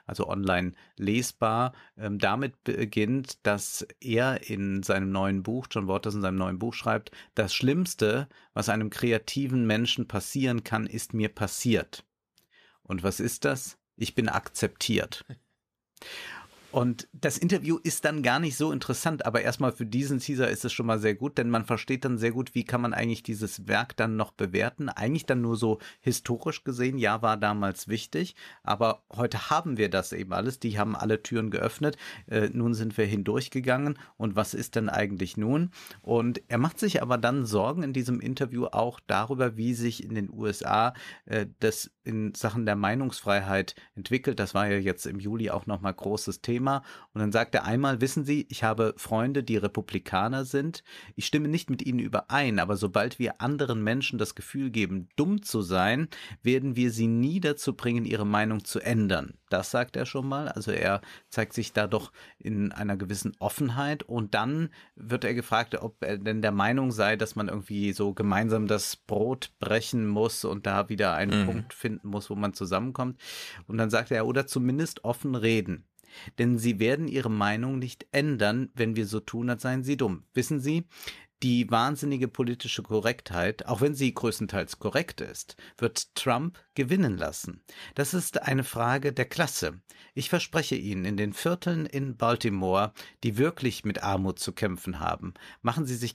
also online lesbar, äh, damit beginnt, dass er in seinem neuen Buch, John Waters in seinem neuen Buch schreibt, das Schlimmste, was einem kreativen Menschen passieren kann, ist mir passiert. Und was ist das? Ich bin akzeptiert. Und das Interview ist dann gar nicht so interessant, aber erstmal für diesen Caesar ist es schon mal sehr gut, denn man versteht dann sehr gut, wie kann man eigentlich dieses Werk dann noch bewerten? Eigentlich dann nur so historisch gesehen, ja, war damals wichtig, aber heute haben wir das eben alles. Die haben alle Türen geöffnet. Nun sind wir hindurchgegangen. Und was ist denn eigentlich nun? Und er macht sich aber dann Sorgen in diesem Interview auch darüber, wie sich in den USA das in Sachen der Meinungsfreiheit entwickelt. Das war ja jetzt im Juli auch nochmal großes Thema. Und dann sagt er einmal, wissen Sie, ich habe Freunde, die Republikaner sind. Ich stimme nicht mit Ihnen überein, aber sobald wir anderen Menschen das Gefühl geben, dumm zu sein, werden wir sie nie dazu bringen, ihre Meinung zu ändern. Das sagt er schon mal. Also er zeigt sich da doch in einer gewissen Offenheit. Und dann wird er gefragt, ob er denn der Meinung sei, dass man irgendwie so gemeinsam das Brot brechen muss und da wieder einen mhm. Punkt finden muss, wo man zusammenkommt. Und dann sagt er, ja, oder zumindest offen reden. Denn sie werden ihre Meinung nicht ändern, wenn wir so tun, als seien sie dumm. Wissen Sie, die wahnsinnige politische Korrektheit, auch wenn sie größtenteils korrekt ist, wird Trump gewinnen lassen. Das ist eine Frage der Klasse. Ich verspreche Ihnen, in den Vierteln in Baltimore, die wirklich mit Armut zu kämpfen haben, machen Sie